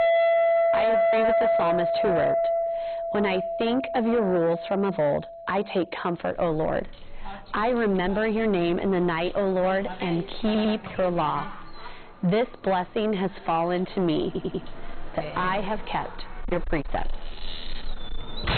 I agree with the psalmist who wrote When I think of your rules from of old, I take comfort, O Lord. I remember your name in the night, O Lord, and keep your law. This blessing has fallen to me that I have kept your precepts.